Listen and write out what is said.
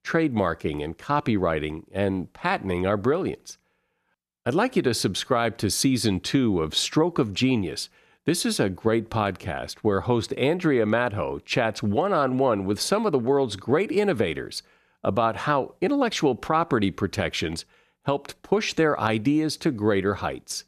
Trademarking and copywriting and patenting are brilliance. I'd like you to subscribe to season two of Stroke of Genius. This is a great podcast where host Andrea Matto chats one-on-one with some of the world's great innovators about how intellectual property protections helped push their ideas to greater heights.